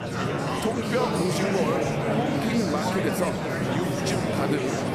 통뼈 공식몰 홈핑 마켓에서 육즙 가득